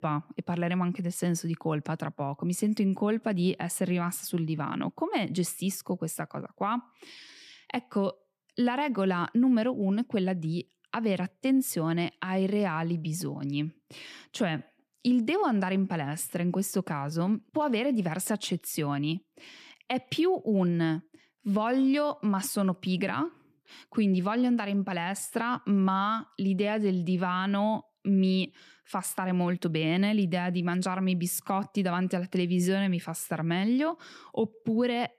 e parleremo anche del senso di colpa tra poco. Mi sento in colpa di essere rimasta sul divano. Come gestisco questa cosa qua? Ecco, la regola numero uno è quella di avere attenzione ai reali bisogni: cioè il devo andare in palestra in questo caso può avere diverse accezioni. È più un voglio, ma sono pigra. Quindi voglio andare in palestra ma l'idea del divano mi fa stare molto bene, l'idea di mangiarmi i biscotti davanti alla televisione mi fa star meglio oppure